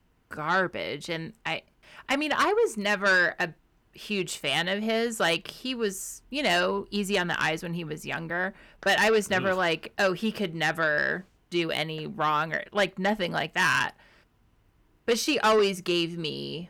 garbage and I I mean I was never a huge fan of his like he was you know easy on the eyes when he was younger but I was never East. like oh he could never do any wrong or like nothing like that but she always gave me